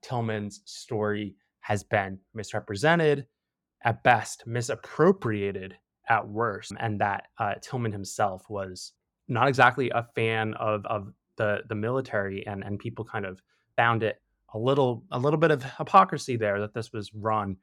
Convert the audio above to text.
Tillman's story has been misrepresented, at best misappropriated, at worst, and that uh, Tillman himself was not exactly a fan of of the the military, and and people kind of found it a little a little bit of hypocrisy there that this was run